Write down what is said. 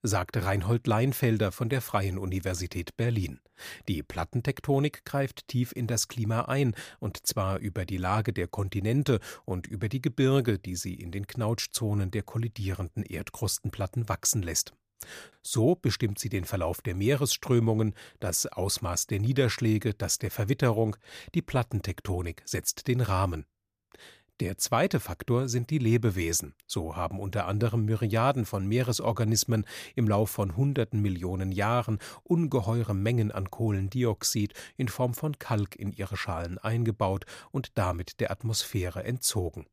sagte Reinhold Leinfelder von der Freien Universität Berlin. Die Plattentektonik greift tief in das Klima ein und zwar über die Lage der Kontinente und über die Gebirge, die sie in den Knautschzonen der kollidierenden Erdkrustenplatten wachsen lässt. So bestimmt sie den Verlauf der Meeresströmungen, das Ausmaß der Niederschläge, das der Verwitterung. Die Plattentektonik setzt den Rahmen. Der zweite Faktor sind die Lebewesen. So haben unter anderem Myriaden von Meeresorganismen im Lauf von hunderten Millionen Jahren ungeheure Mengen an Kohlendioxid in Form von Kalk in ihre Schalen eingebaut und damit der Atmosphäre entzogen.